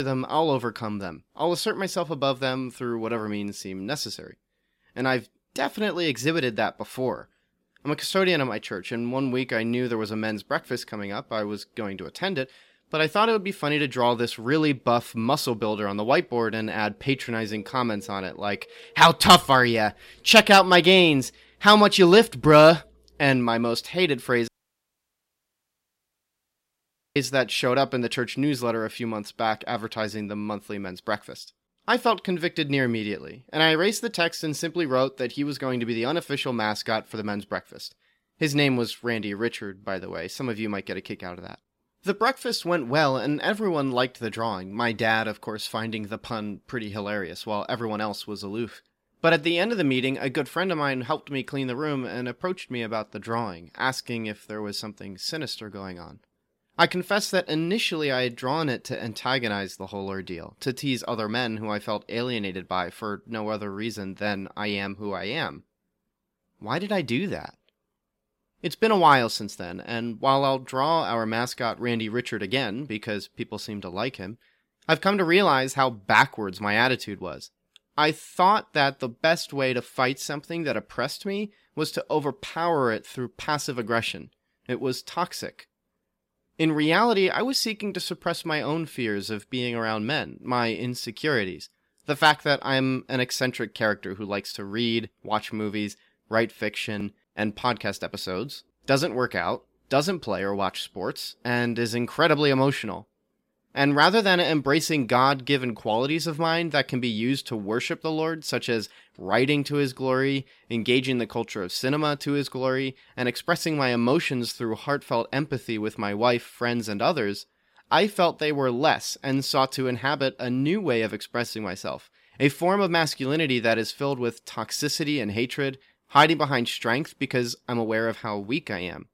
them, I'll overcome them. I'll assert myself above them through whatever means seem necessary. And I've Definitely exhibited that before. I'm a custodian of my church, and one week I knew there was a men's breakfast coming up. I was going to attend it, but I thought it would be funny to draw this really buff muscle builder on the whiteboard and add patronizing comments on it, like, How tough are ya? Check out my gains! How much you lift, bruh? And my most hated phrase phrase that showed up in the church newsletter a few months back advertising the monthly men's breakfast. I felt convicted near immediately, and I erased the text and simply wrote that he was going to be the unofficial mascot for the men's breakfast. His name was Randy Richard, by the way, some of you might get a kick out of that. The breakfast went well, and everyone liked the drawing, my dad, of course, finding the pun pretty hilarious, while everyone else was aloof. But at the end of the meeting, a good friend of mine helped me clean the room and approached me about the drawing, asking if there was something sinister going on. I confess that initially I had drawn it to antagonize the whole ordeal, to tease other men who I felt alienated by for no other reason than I am who I am. Why did I do that? It's been a while since then, and while I'll draw our mascot Randy Richard again, because people seem to like him, I've come to realize how backwards my attitude was. I thought that the best way to fight something that oppressed me was to overpower it through passive aggression. It was toxic. In reality, I was seeking to suppress my own fears of being around men, my insecurities. The fact that I'm an eccentric character who likes to read, watch movies, write fiction and podcast episodes, doesn't work out, doesn't play or watch sports, and is incredibly emotional. And rather than embracing God-given qualities of mine that can be used to worship the Lord, such as writing to his glory, engaging the culture of cinema to his glory, and expressing my emotions through heartfelt empathy with my wife, friends, and others, I felt they were less and sought to inhabit a new way of expressing myself, a form of masculinity that is filled with toxicity and hatred, hiding behind strength because I'm aware of how weak I am.